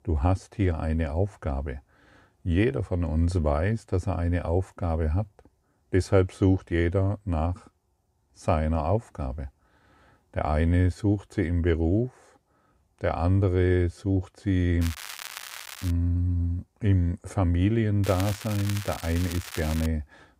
Du hast hier eine Aufgabe. Jeder von uns weiß, dass er eine Aufgabe hat. Deshalb sucht jeder nach seiner Aufgabe. Der eine sucht sie im Beruf, der andere sucht sie im Familiendasein. Der eine ist gerne,